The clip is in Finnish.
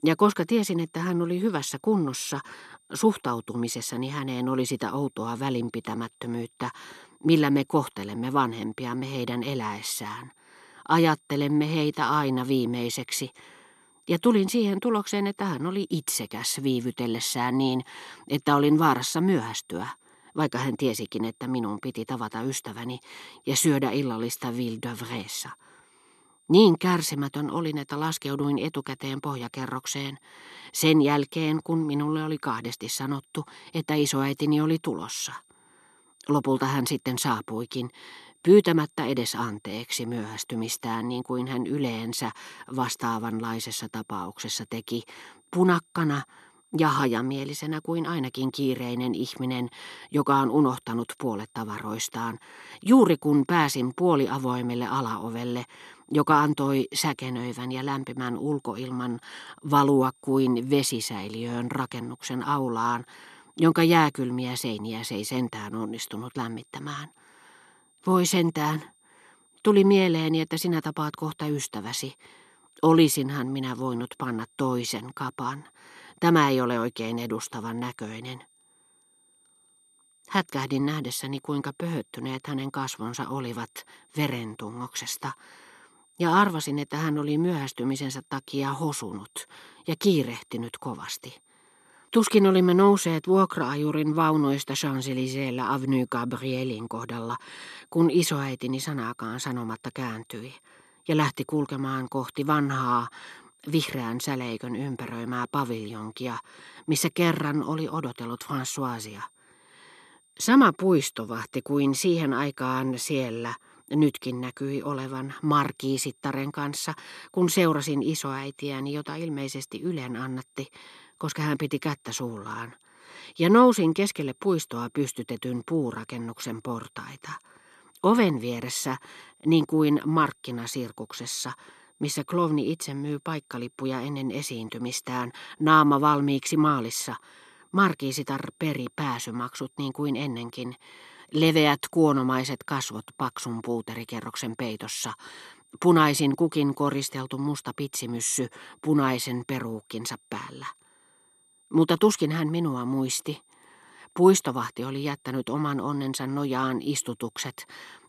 ja koska tiesin, että hän oli hyvässä kunnossa, suhtautumisessani häneen oli sitä outoa välinpitämättömyyttä, millä me kohtelemme vanhempiamme heidän eläessään. Ajattelemme heitä aina viimeiseksi. Ja tulin siihen tulokseen, että hän oli itsekäs viivytellessään niin, että olin vaarassa myöhästyä, vaikka hän tiesikin, että minun piti tavata ystäväni ja syödä illallista Ville de niin kärsimätön olin, että laskeuduin etukäteen pohjakerrokseen, sen jälkeen kun minulle oli kahdesti sanottu, että isoäitini oli tulossa. Lopulta hän sitten saapuikin, pyytämättä edes anteeksi myöhästymistään, niin kuin hän yleensä vastaavanlaisessa tapauksessa teki, punakkana ja hajamielisenä kuin ainakin kiireinen ihminen, joka on unohtanut puolet tavaroistaan, juuri kun pääsin puoliavoimelle alaovelle, joka antoi säkenöivän ja lämpimän ulkoilman valua kuin vesisäiliöön rakennuksen aulaan, jonka jääkylmiä seiniä se ei sentään onnistunut lämmittämään. Voi sentään, tuli mieleeni, että sinä tapaat kohta ystäväsi. Olisinhan minä voinut panna toisen kapan. Tämä ei ole oikein edustavan näköinen. Hätkähdin nähdessäni, kuinka pöhöttyneet hänen kasvonsa olivat verentungoksesta, ja arvasin, että hän oli myöhästymisensä takia hosunut ja kiirehtinyt kovasti. Tuskin olimme nouseet vuokraajurin vaunoista Champs-Élyséellä Gabrielin kohdalla, kun isoäitini sanaakaan sanomatta kääntyi ja lähti kulkemaan kohti vanhaa, vihreän säleikön ympäröimää paviljonkia, missä kerran oli odotellut Françoisia. Sama puisto vahti kuin siihen aikaan siellä nytkin näkyi olevan markiisittaren kanssa, kun seurasin isoäitiäni, jota ilmeisesti Ylen annatti, koska hän piti kättä suullaan. Ja nousin keskelle puistoa pystytetyn puurakennuksen portaita. Oven vieressä, niin kuin markkinasirkuksessa, missä klovni itse myy paikkalippuja ennen esiintymistään, naama valmiiksi maalissa. Markiisitar peri pääsymaksut niin kuin ennenkin. Leveät kuonomaiset kasvot paksun puuterikerroksen peitossa. Punaisin kukin koristeltu musta pitsimyssy punaisen peruukkinsa päällä. Mutta tuskin hän minua muisti. Puistovahti oli jättänyt oman onnensa nojaan istutukset,